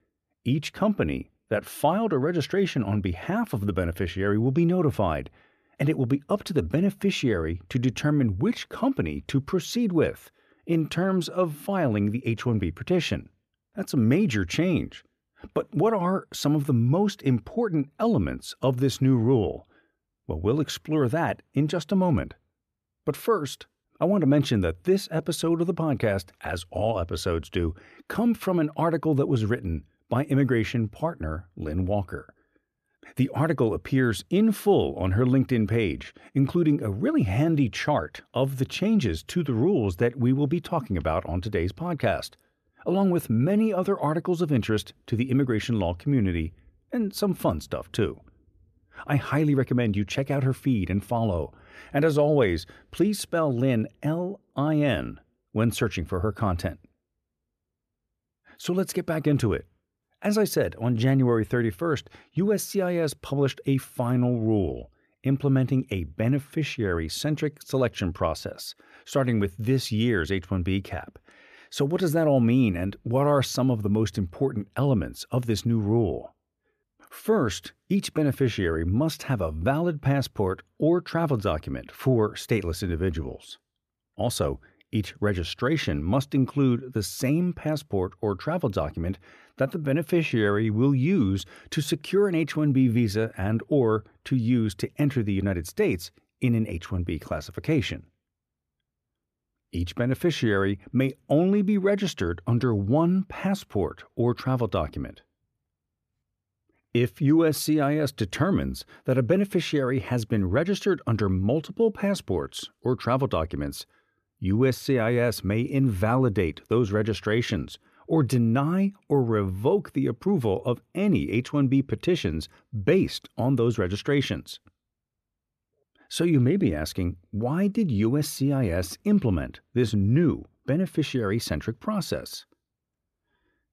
each company that filed a registration on behalf of the beneficiary will be notified, and it will be up to the beneficiary to determine which company to proceed with in terms of filing the H1B petition. That's a major change. But what are some of the most important elements of this new rule? Well, we'll explore that in just a moment. But first, i want to mention that this episode of the podcast as all episodes do come from an article that was written by immigration partner lynn walker the article appears in full on her linkedin page including a really handy chart of the changes to the rules that we will be talking about on today's podcast along with many other articles of interest to the immigration law community and some fun stuff too I highly recommend you check out her feed and follow. And as always, please spell Lynn L I N when searching for her content. So let's get back into it. As I said, on January 31st, USCIS published a final rule implementing a beneficiary centric selection process, starting with this year's H 1B cap. So, what does that all mean, and what are some of the most important elements of this new rule? First, each beneficiary must have a valid passport or travel document for stateless individuals. Also, each registration must include the same passport or travel document that the beneficiary will use to secure an H1B visa and or to use to enter the United States in an H1B classification. Each beneficiary may only be registered under one passport or travel document. If USCIS determines that a beneficiary has been registered under multiple passports or travel documents, USCIS may invalidate those registrations or deny or revoke the approval of any H 1B petitions based on those registrations. So you may be asking why did USCIS implement this new beneficiary centric process?